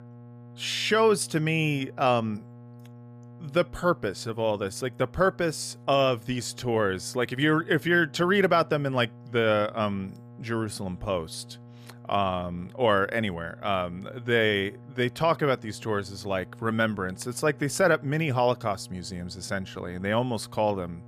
shows to me um, the purpose of all this like the purpose of these tours like if you're if you're to read about them in like the um, Jerusalem Post um Or anywhere, um, they they talk about these tours as like remembrance. It's like they set up mini Holocaust museums, essentially, and they almost call them,